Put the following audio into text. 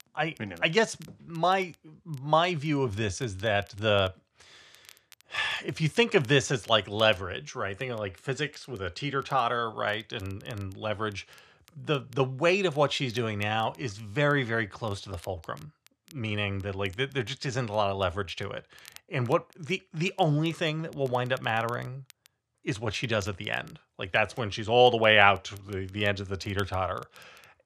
Um, I, that. I guess my my view of this is that the if you think of this as like leverage, right? Think of like physics with a teeter totter, right? And, and leverage the the weight of what she's doing now is very, very close to the fulcrum, meaning that like there just isn't a lot of leverage to it. And what the the only thing that will wind up mattering is what she does at the end. Like that's when she's all the way out to the, the end of the teeter-totter.